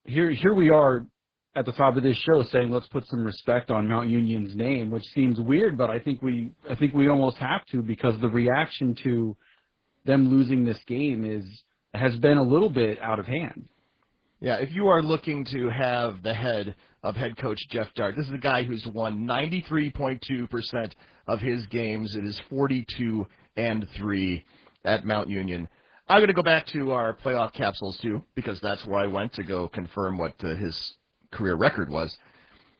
Here, here we are at the top of this show saying let's put some respect on Mount Union's name which seems weird but I think we I think we almost have to because the reaction to them losing this game is has been a little bit out of hand. Yeah, if you are looking to have the head of head coach Jeff Dart. This is a guy who's won 93.2% of his games. It is 42 and 3 at Mount Union. I'm going to go back to our playoff capsules too because that's where I went to go confirm what uh, his Career record was.